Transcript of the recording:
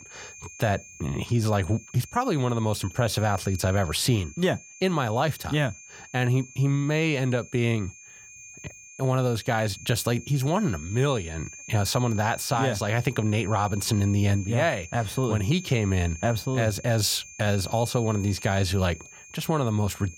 that he's like he's probably one of the most impressive athletes I've ever seen. Yeah. in my lifetime. Yeah, and he he may end up being one of those guys. Just like he's one in a million. You know, someone of that size. Yeah. Like I think of Nate Robinson in the NBA. Yeah, absolutely. When he came in, absolutely. As, as as also one of these guys who like just one of the most